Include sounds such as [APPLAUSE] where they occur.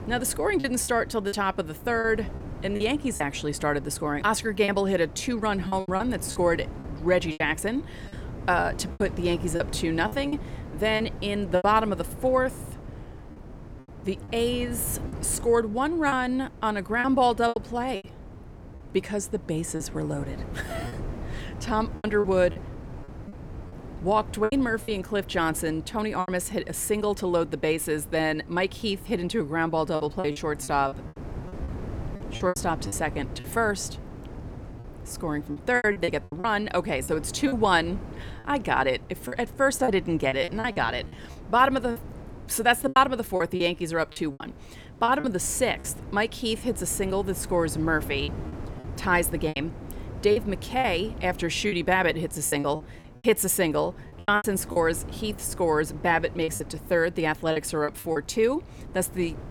Now the scoring didn't start till the top of the third. And the Yankees actually started the scoring. Oscar Gamble hit a two-run home run that scored Reggie Jackson uh, to put the Yankees up two nothing. Then in the bottom of the fourth, the A's scored one run on a ground ball double play because the bases were loaded. [LAUGHS] Tom Underwood walked Dwayne Murphy and Cliff Johnson. Tony Armas hit a single to load the bases. Then Mike Heath hit into a ground ball double play shortstop shortstop to second to first scoring from third they get the run okay so it's 2-1 i got it at first i didn't get it and i got it bottom of the so that's the bottom of the fourth the yankees are up 2-1 bottom of the sixth mike heath hits a single that scores murphy ties the game dave mckay after shooty babbitt hits a single hits a single johnson scores heath scores babbitt makes it to third the athletics are up 4-2 that's the